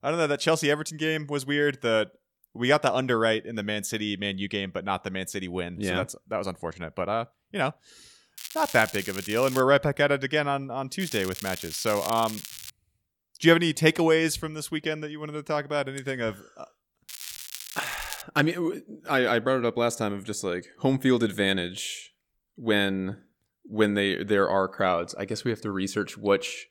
I don't know that Chelsea Everton game was weird, that we got the under right in the Man City Man U game but not the Man City win. Yeah. So, that's that was unfortunate, but uh, you know, not that big of a deal and we're right back at it again on on Tuesday with matches. So, um do you have any takeaways from this weekend that you wanted to talk about? Anything of uh, i mean I, I brought it up last time of just like home field advantage when when they there are crowds i guess we have to research which